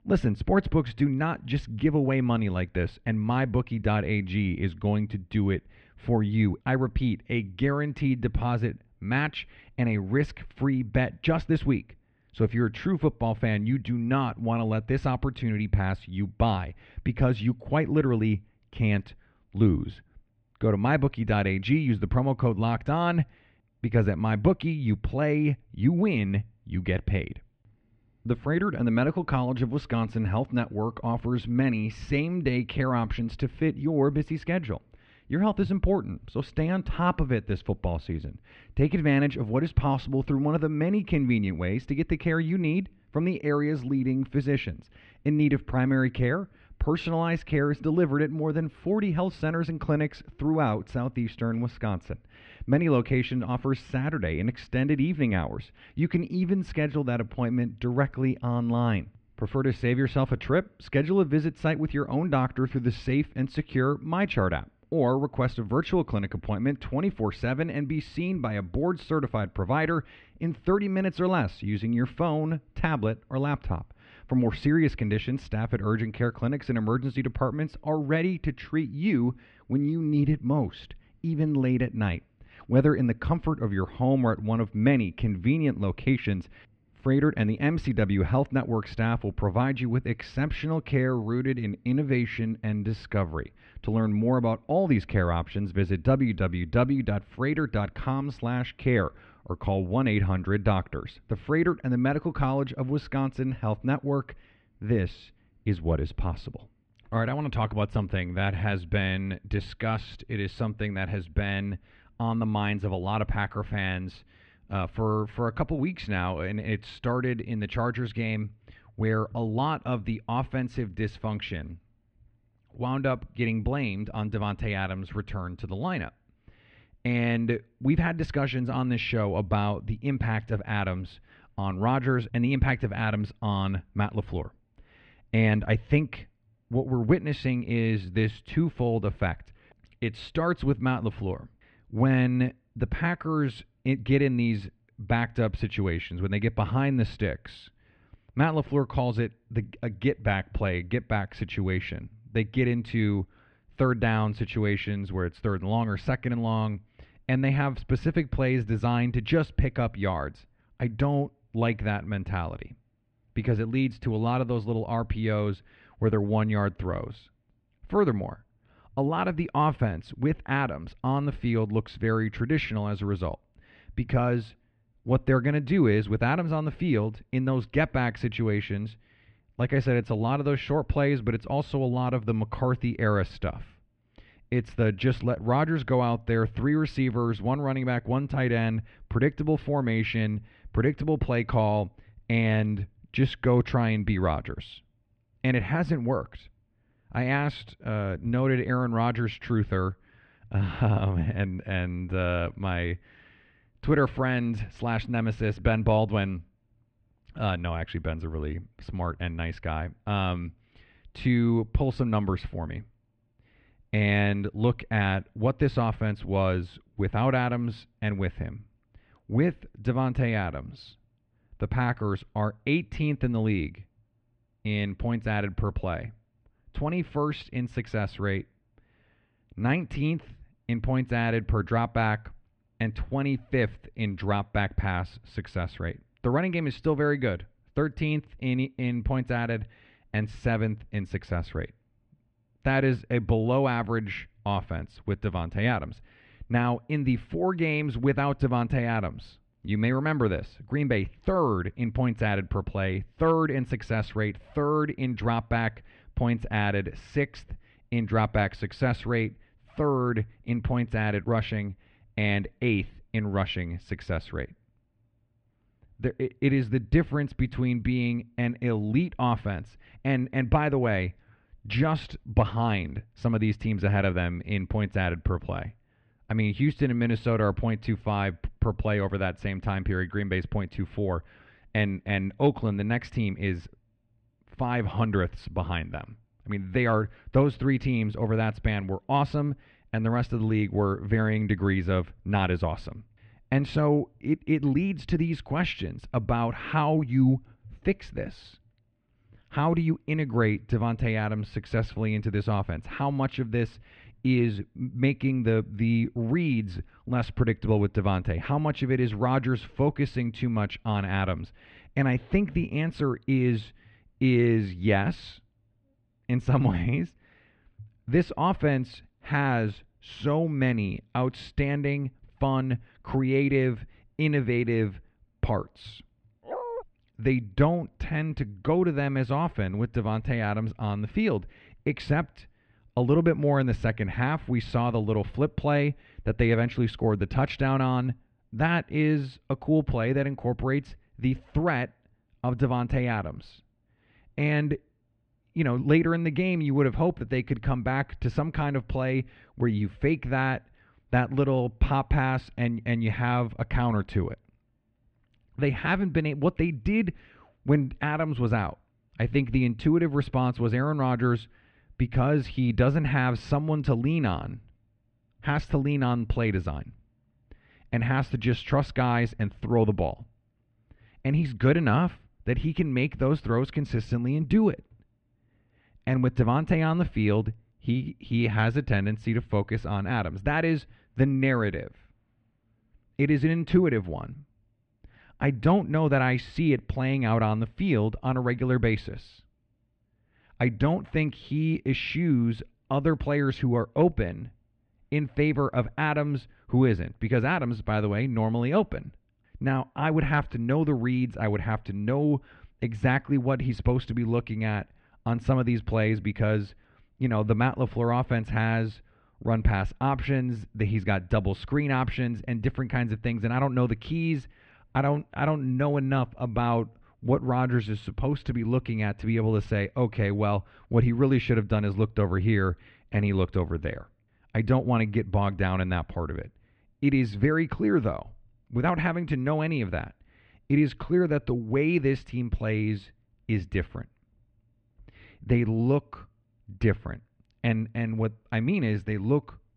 Listen, sportsbooks do not just give away money like this, and mybookie.ag is going to do it for you. I repeat, a guaranteed deposit match and a risk free bet just this week. So, if you're a true football fan, you do not want to let this opportunity pass you by because you quite literally can't lose. Go to mybookie.ag, use the promo code locked on because at mybookie, you play, you win, you get paid. The Freighter and the Medical College of Wisconsin Health Network offers many same-day care options to fit your busy schedule. Your health is important, so stay on top of it this football season. Take advantage of what is possible through one of the many convenient ways to get the care you need from the area's leading physicians. In need of primary care? Personalized care is delivered at more than 40 health centers and clinics throughout southeastern Wisconsin. Many locations offer Saturday and extended evening hours. You can even schedule that appointment directly online. Prefer to save yourself a trip? Schedule a visit site with your own doctor through the safe and secure MyChart app. Or request a virtual clinic appointment 24 7 and be seen by a board certified provider in 30 minutes or less using your phone, tablet, or laptop. For more serious conditions, staff at urgent care clinics and emergency departments are ready to treat you when you need it most, even late at night. Whether in the comfort of your home or at one of many convenient locations, freighter and the mcw health network staff will provide you with exceptional care rooted in innovation and discovery to learn more about all these care options visit www.freighter.com care or call one eight hundred doctors the freighter and the medical college of wisconsin health network this is what is possible. all right i want to talk about something that has been discussed it is something that has been on the minds of a lot of packer fans. Uh, for for a couple weeks now, and it started in the Chargers game, where a lot of the offensive dysfunction wound up getting blamed on Devontae Adams' return to the lineup, and we've had discussions on this show about the impact of Adams on Rodgers and the impact of Adams on Matt Lafleur, and I think what we're witnessing is this twofold effect. It starts with Matt Lafleur when the Packers. It get in these backed up situations when they get behind the sticks. Matt LaFleur calls it the, a get back play, a get back situation. They get into third down situations where it's third and long or second and long, and they have specific plays designed to just pick up yards. I don't like that mentality because it leads to a lot of those little RPOs where they're one yard throws. Furthermore, a lot of the offense with Adams on the field looks very traditional as a result. Because what they're going to do is with Adams on the field in those get back situations, like I said, it's a lot of those short plays, but it's also a lot of the McCarthy era stuff. It's the just let Rodgers go out there, three receivers, one running back, one tight end, predictable formation, predictable play call, and just go try and be Rodgers. And it hasn't worked. I asked uh, noted Aaron Rodgers, truther, um, and, and uh, my. Twitter friend slash nemesis Ben Baldwin. Uh, no, actually, Ben's a really smart and nice guy um, to pull some numbers for me and look at what this offense was without Adams and with him. With Devontae Adams, the Packers are 18th in the league in points added per play, 21st in success rate, 19th in points added per dropback. And 25th in drop back pass success rate. The running game is still very good. 13th in, in points added and seventh in success rate. That is a below average offense with Devonte Adams. Now, in the four games without Devontae Adams, you may remember this. Green Bay, third in points added per play, third in success rate, third in drop back points added, sixth in dropback success rate, third in points added rushing and eighth in rushing success rate. There, it is the difference between being an elite offense and and by the way just behind some of these teams ahead of them in points added per play. I mean Houston and Minnesota are 0.25 per play over that same time period, Green Bay's 0.24 and and Oakland the next team is 500ths behind them. I mean they are those three teams over that span were awesome and the rest of the league were varying degrees of not as awesome. And so it, it leads to these questions about how you fix this. How do you integrate Devontae Adams successfully into this offense? How much of this is making the the Reads less predictable with Devontae? How much of it is Rodgers focusing too much on Adams? And I think the answer is is yes in some ways. This offense has so many outstanding, fun, creative, innovative parts. They don't tend to go to them as often with Devontae Adams on the field, except a little bit more in the second half. We saw the little flip play that they eventually scored the touchdown on. That is a cool play that incorporates the threat of Devontae Adams. And You know, later in the game, you would have hoped that they could come back to some kind of play where you fake that that little pop pass and and you have a counter to it. They haven't been able. What they did when Adams was out, I think the intuitive response was Aaron Rodgers because he doesn't have someone to lean on, has to lean on play design, and has to just trust guys and throw the ball, and he's good enough that he can make those throws consistently and do it and with Devonte on the field, he he has a tendency to focus on Adams. That is the narrative. It is an intuitive one. I don't know that I see it playing out on the field on a regular basis. I don't think he eschews other players who are open in favor of Adams who isn't because Adams by the way normally open. Now, I would have to know the reads, I would have to know exactly what he's supposed to be looking at on some of these plays because you know the Matt LaFleur offense has run pass options that he's got double screen options and different kinds of things and I don't know the keys I don't I don't know enough about what Rodgers is supposed to be looking at to be able to say okay well what he really should have done is looked over here and he looked over there I don't want to get bogged down in that part of it it is very clear though without having to know any of that it is clear that the way this team plays is different they look different. And, and what I mean is they look